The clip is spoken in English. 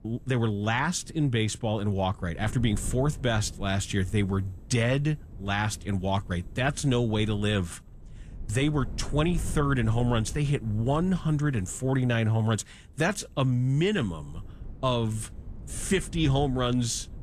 they were last in baseball in walk rate. Right. After being fourth best last year, they were dead last in walk rate. Right. That's no way to live they were 23rd in home runs they hit 149 home runs that's a minimum of 50 home runs